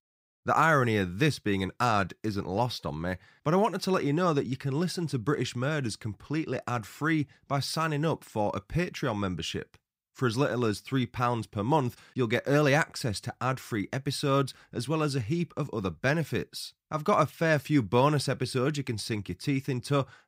The irony of this being an ad isn't lost on me, but I wanted to let you know that you can listen to British Murders completely ad free by signing up for a Patreon membership. For as little as £3 per month, you'll get early access to ad free episodes as well as a heap of other benefits. I've got a fair few bonus episodes you can sink your teeth into,